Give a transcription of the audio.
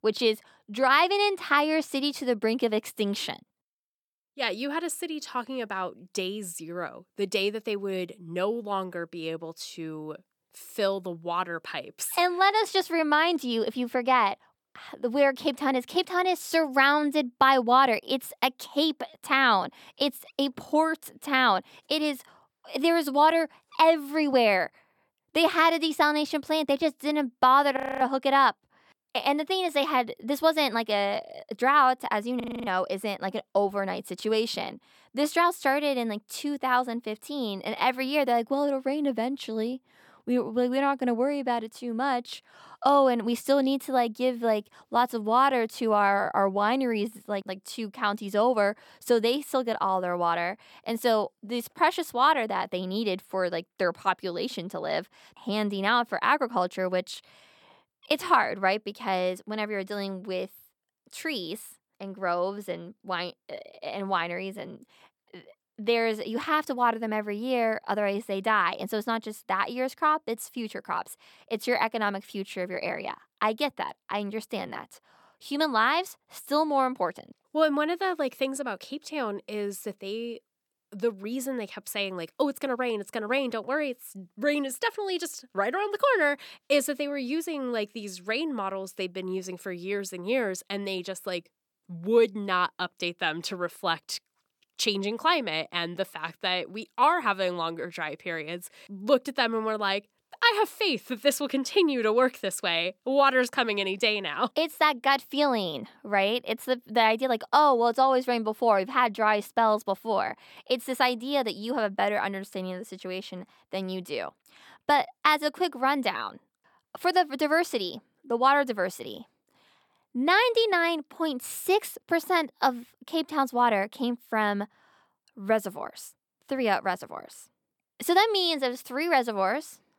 which is drive an entire city to the brink of extinction yeah you had a city talking about day zero the day that they would no longer be able to fill the water pipes. And let us just remind you if you forget, where Cape Town is, Cape Town is surrounded by water. It's a Cape Town. It's a port town. It is there is water everywhere. They had a desalination plant. They just didn't bother to hook it up. And the thing is they had this wasn't like a drought as you know, isn't like an overnight situation. This drought started in like 2015 and every year they're like, "Well, it'll rain eventually." We, we're not going to worry about it too much oh and we still need to like give like lots of water to our our wineries like like two counties over so they still get all their water and so this precious water that they needed for like their population to live handing out for agriculture which it's hard right because whenever you're dealing with trees and groves and wine and wineries and there's you have to water them every year, otherwise they die. And so it's not just that year's crop, it's future crops. It's your economic future of your area. I get that. I understand that. Human lives, still more important. Well, and one of the like things about Cape Town is that they the reason they kept saying, like, oh, it's gonna rain, it's gonna rain, don't worry, it's rain is definitely just right around the corner, is that they were using like these rain models they've been using for years and years, and they just like would not update them to reflect changing climate and the fact that we are having longer dry periods looked at them and were like i have faith that this will continue to work this way water's coming any day now it's that gut feeling right it's the the idea like oh well it's always rained before we've had dry spells before it's this idea that you have a better understanding of the situation than you do but as a quick rundown for the diversity the water diversity 99.6% of Cape Town's water came from reservoirs, three out reservoirs. So that means there was three reservoirs